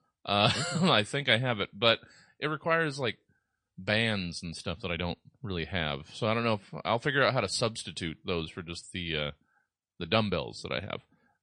Uh, I think I have it, but it requires like bands and stuff that I don't really have. So I don't know if I'll figure out how to substitute those for just the uh, the dumbbells that I have.